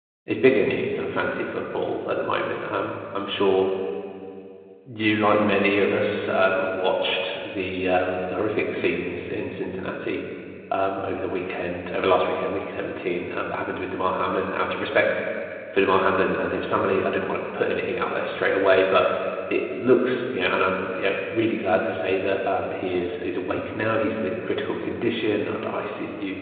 bigger news than fancy football at the moment. Um, I'm sure you, like many of us, um, watched the um, the horrific scenes in Cincinnati um, over the weekend, over last weekend, week 17, uh, that happened with DeMar Hamlin. Out of respect for DeMar Hamlin and his family, I didn't want to put anything out there straight away, but it looks, yeah, you know, and I'm yeah really glad to say that um he is is awake now. He's still in critical condition under ICU